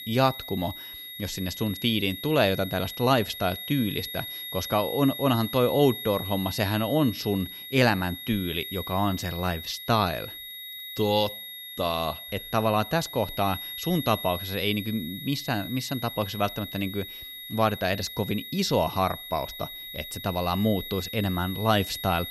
jatkumo, jos sinne sun fiidiin tulee jotain tällaista lifestyle-tyylistä, koska on, onhan toi outdoor-homma, sehän on sun elämäntyyli, joka on se lifestyle. Totta. Että tavallaan tässä kohtaa sun tapauksessa ei niin kuin missään, missään tapauksessa välttämättä niin kuin Vaaditaan edes kovin isoa harppausta, että se tavallaan muuttuisi enemmän